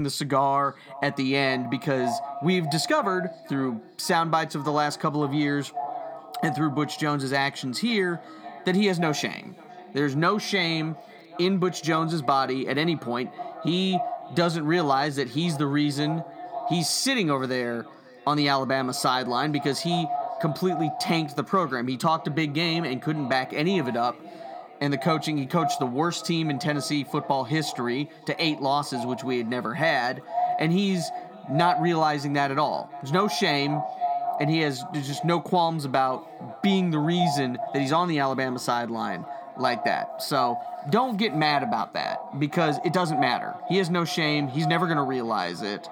the cigar at the end because we've discovered through sound bites of the last couple of years and through Butch Jones's actions here that he has no shame. There's no shame in Butch Jones's body at any point. He doesn't realize that he's the reason he's sitting over there on the Alabama sideline because he completely tanked the program. He talked a big game and couldn't back any of it up. And the coaching, he coached the worst team in Tennessee football history to eight losses, which we had never had. And he's not realizing that at all. There's no shame. And he has just no qualms about being the reason that he's on the Alabama sideline like that. So don't get mad about that because it doesn't matter. He has no shame. He's never going to realize it.